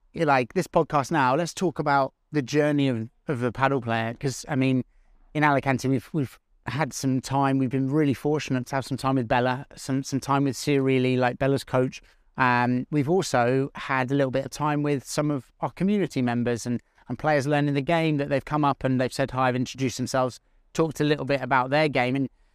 like this podcast now. Let's talk about the journey of of a paddle player because I mean in Alicante we've, we've had some time. We've been really fortunate to have some time with Bella, some some time with Lee, like Bella's coach. Um we've also had a little bit of time with some of our community members and, and players learning the game that they've come up and they've said hi, have introduced themselves, talked a little bit about their game. And